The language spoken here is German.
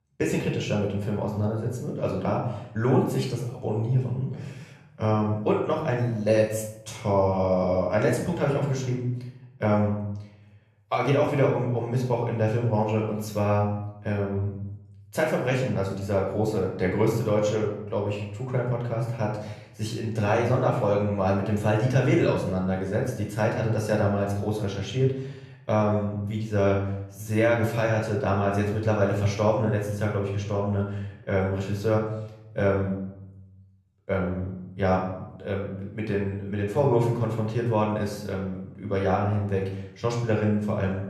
bisschen kritischer mit dem Film auseinandersetzen wird. Also da lohnt sich das Abonnieren. Mhm. Ähm, und noch ein letzter... Einen letzten Punkt habe ich aufgeschrieben. Ähm, geht auch wieder um, um Missbrauch in der Filmbranche und zwar... Ähm, Zeitverbrechen, also dieser große, der größte deutsche, glaube ich, True Crime Podcast, hat sich in drei Sonderfolgen mal mit dem Fall Dieter Wedel auseinandergesetzt. Die Zeit hatte das ja damals groß recherchiert, ähm, wie dieser sehr gefeierte, damals jetzt mittlerweile verstorbene, letztes Jahr glaube ich gestorbene ähm, Regisseur ähm, ähm, ja ähm, mit, den, mit den Vorwürfen konfrontiert worden ist, ähm, über Jahre hinweg Schauspielerinnen vor allem